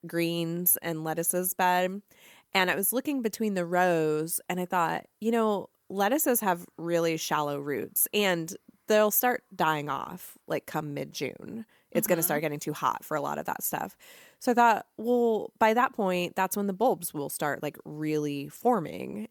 greens and lettuces bed. And I was looking between the rows and I thought, you know, lettuces have really shallow roots and they'll start dying off like come mid June. It's mm-hmm. going to start getting too hot for a lot of that stuff. So I thought, well, by that point, that's when the bulbs will start like really forming